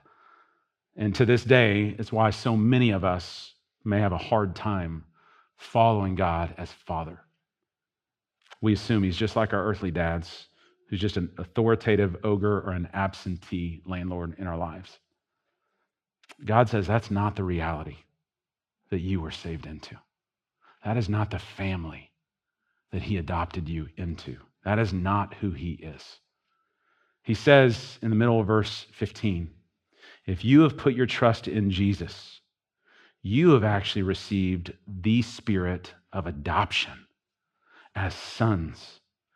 And to this day, it's why so many of us may have a hard time Following God as Father. We assume He's just like our earthly dads, who's just an authoritative ogre or an absentee landlord in our lives. God says, That's not the reality that you were saved into. That is not the family that He adopted you into. That is not who He is. He says in the middle of verse 15, If you have put your trust in Jesus, you have actually received the spirit of adoption as sons